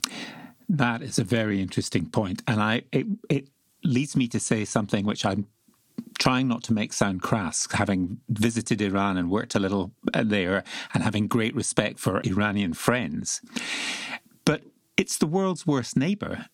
That is a very interesting point. And I, it, it leads me to say something which I'm trying not to make sound crass, having visited Iran and worked a little there and having great respect for Iranian friends. But it's the world's worst neighbor